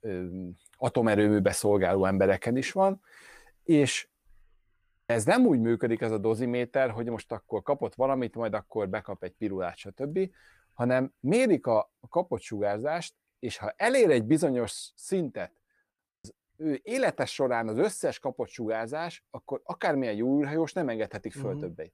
a atomerőműbe szolgáló embereken is van, és ez nem úgy működik, ez a doziméter, hogy most akkor kapott valamit, majd akkor bekap egy pirulát, stb., hanem mérik a, a kapott sugárzást, és ha elér egy bizonyos szintet, ő életes során az összes kapott sugárzás, akkor akármilyen jó ürhajós nem engedhetik föl uh-huh. többé.